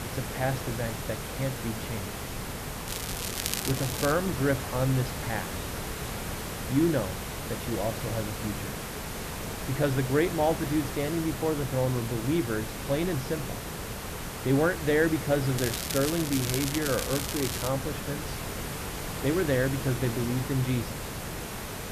it's a past event that can't be changed. With a firm grip on this past, you know that you also have a future. Because the great multitude standing before the throne were believers, plain and simple. They weren't there because of their sterling behavior or earthly accomplishments. They were there because they believed in Jesus.